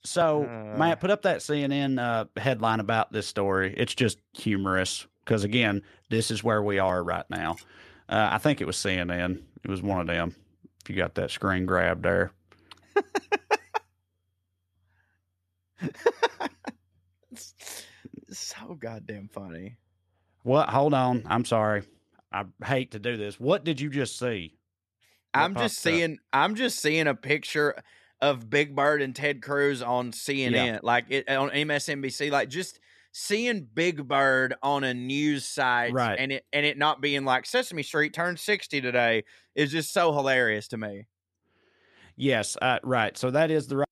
so, uh, Matt, put up that CNN uh, headline about this story. It's just humorous because, again, this is where we are right now. Uh, I think it was CNN. It was one of them. If you got that screen grabbed there. so goddamn funny! What? Well, hold on! I'm sorry. I hate to do this. What did you just see? What I'm just seeing. Up? I'm just seeing a picture of Big Bird and Ted Cruz on CNN, yeah. like it, on MSNBC, like just seeing Big Bird on a news site, right. and it and it not being like Sesame Street turned sixty today is just so hilarious to me. Yes, uh, right. So that is the